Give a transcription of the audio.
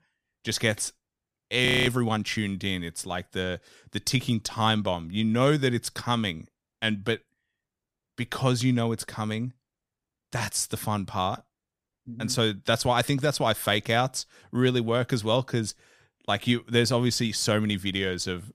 just gets everyone tuned in it's like the the ticking time bomb you know that it's coming and but because you know it's coming that's the fun part mm-hmm. and so that's why I think that's why fake outs really work as well cuz like you there's obviously so many videos of